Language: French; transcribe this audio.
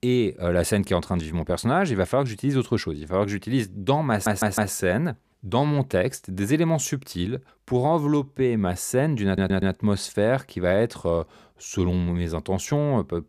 et euh, la scène qui est en train de vivre mon personnage, il va falloir que j'utilise autre chose, il va falloir que j'utilise dans ma scène... Dans mon texte, des éléments subtils pour envelopper ma scène d'une atmosphère qui va être, selon mes intentions,